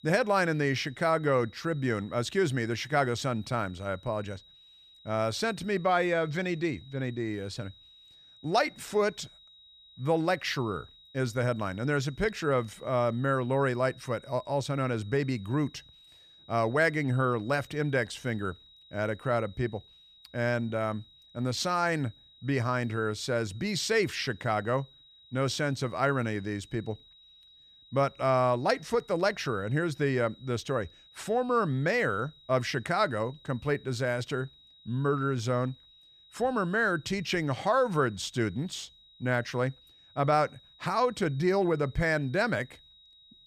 The headline in the Chicago Tribune, excuse me, the Chicago Sun Times, I apologize. Uh, sent to me by uh, vinny d. vinny d. Uh, sent me. lightfoot, the lecturer, is the headline. and there's a picture of uh, mayor lori lightfoot, also known as baby groot, uh, wagging her left index finger at a crowd of people. And, um, and the sign behind her says be safe, chicago. no sense of irony, these people. but uh, lightfoot, the lecturer, and here's the, uh, the story. former mayor of chicago, complete disaster. Murder zone. Former mayor teaching Harvard students, naturally, about how to deal with a pandemic.